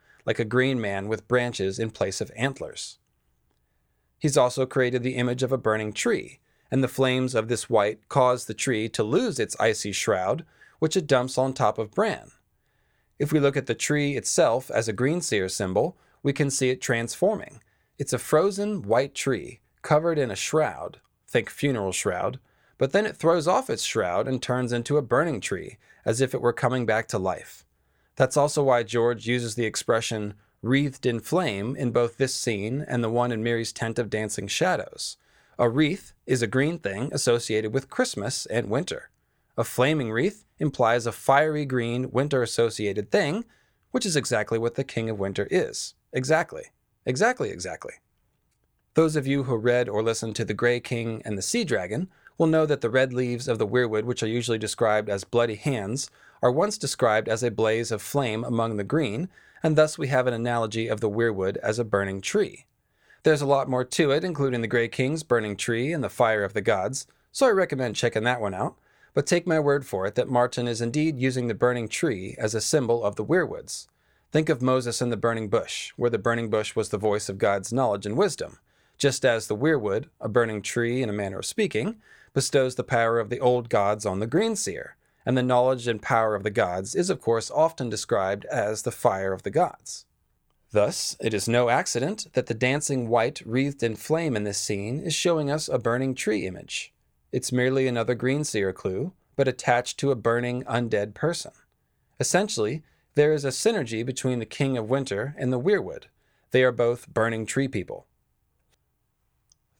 like a green man with branches in place of antlers. He's also created the image of a burning tree, and the flames of this white cause the tree to lose its icy shroud, which it dumps on top of bran. If we look at the tree itself as a greenseer symbol, we can see it transforming. It's a frozen white tree, covered in a shroud, think funeral shroud, but then it throws off its shroud and turns into a burning tree, as if it were coming back to life. That's also why George uses the expression wreathed in flame in both this scene and the one in Mary's tent of dancing shadows. A wreath is a green thing associated with Christmas and winter. A flaming wreath implies a fiery green, winter associated thing, which is exactly what the king of winter is. Exactly. Exactly, exactly. Those of you who read or listened to The Grey King and the Sea Dragon will know that the red leaves of the Weirwood, which are usually described as bloody hands, are once described as a blaze of flame among the green, and thus we have an analogy of the Weirwood as a burning tree. There's a lot more to it, including The Grey King's burning tree and the fire of the gods, so I recommend checking that one out. But take my word for it that Martin is indeed using the burning tree as a symbol of the Weirwoods. Think of Moses and the burning bush, where the burning bush was the voice of God's knowledge and wisdom, just as the weirwood, a burning tree in a manner of speaking, bestows the power of the old gods on the green seer, and the knowledge and power of the gods is of course often described as the fire of the gods. Thus, it is no accident that the dancing white wreathed in flame in this scene is showing us a burning tree image. It's merely another green seer clue, but attached to a burning undead person. Essentially, there is a synergy between the King of Winter and the Weirwood. They are both burning tree people.